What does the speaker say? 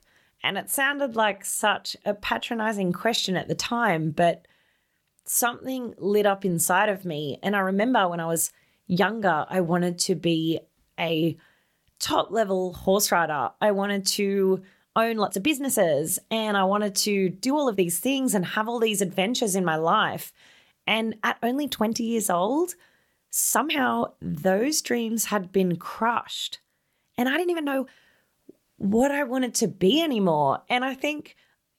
And it sounded like such a patronizing question at the time, but. Something lit up inside of me. And I remember when I was younger, I wanted to be a top level horse rider. I wanted to own lots of businesses and I wanted to do all of these things and have all these adventures in my life. And at only 20 years old, somehow those dreams had been crushed. And I didn't even know what I wanted to be anymore. And I think.